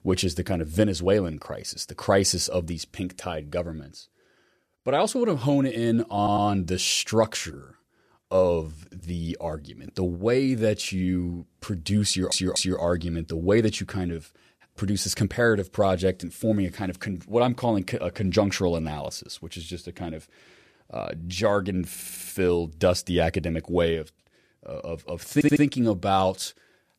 which is the kind of venezuelan crisis the crisis of these pink tide governments but i also want to hone in on the structure of the argument the way that you produce your argument the way that you kind of Produces comparative project and forming a kind of con- what I'm calling co- a conjunctural analysis, which is just a kind of uh, jargon filled, dusty academic way of, of, of thinking about